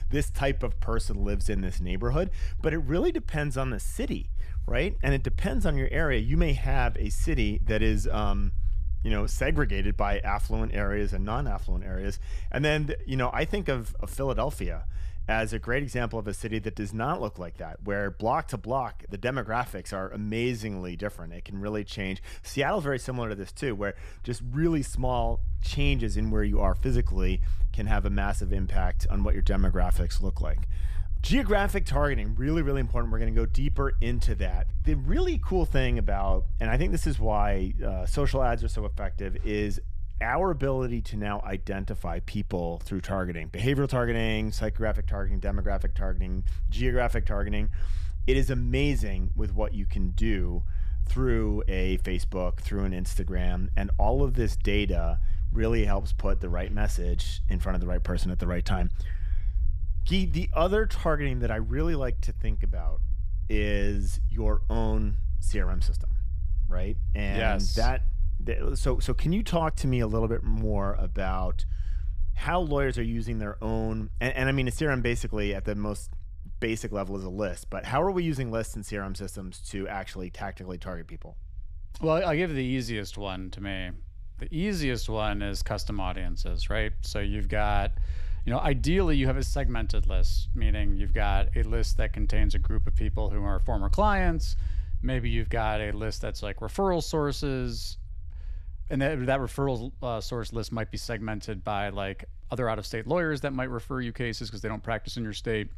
this type of person lives in this neighborhood but it really depends on the city right and it depends on your area you may have a city that is um, you know segregated by affluent areas and non-affluent areas and then you know i think of, of philadelphia as a great example of a city that does not look like that where block to block the demographics are amazingly different it can really change seattle's very similar to this too where just really small changes in where you are physically can have a massive impact on what your demographics look like geographic targeting really really important we're going to go deeper into that the really cool thing about and i think this is why uh, social ads are so effective is our ability to now identify people through targeting behavioral targeting psychographic targeting demographic targeting geographic targeting it is amazing with what you can do through a facebook through an instagram and all of this data really helps put the right message in front of the right person at the right time the other targeting that i really like to think about is your own crm system right and yes. that so so can you talk to me a little bit more about how lawyers are using their own and, and i mean a crm basically at the most basic level is a list but how are we using lists and crm systems to actually tactically target people well i'll give you the easiest one to me the easiest one is custom audiences right so you've got you know ideally you have a segmented list meaning you've got a list that contains a group of people who are former clients maybe you've got a list that's like referral sources and that, that referral uh, source list might be segmented by like other out of state lawyers that might refer you cases because they don't practice in your state